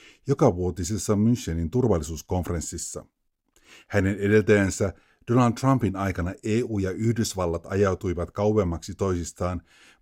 joka vuotisessa Münchenin turvallisuuskonferenssissa. Hänen edeltäjänsä Donald Trumpin aikana EU ja Yhdysvallat ajautuivat kauemmaksi toisistaan,